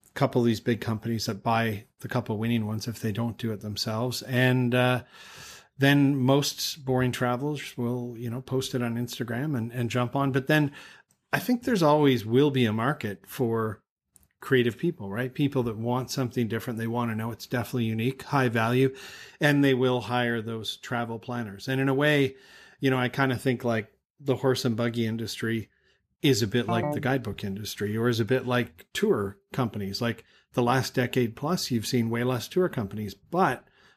a couple of these big companies that buy the couple winning ones if they don't do it themselves. And uh, then most boring travelers will, you know, post it on Instagram and, and jump on. But then I think there's always will be a market for creative people right people that want something different they want to know it's definitely unique high value and they will hire those travel planners and in a way you know i kind of think like the horse and buggy industry is a bit like the guidebook industry or is a bit like tour companies like the last decade plus you've seen way less tour companies but